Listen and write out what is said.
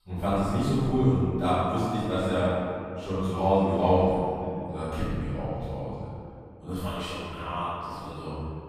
und fand es nicht so cool und da wusste ich, dass er schon zu Hause geraucht hat. Mhm. also er hat Kippen geraucht zu Hause. Und das fand ich schon hart, dass man so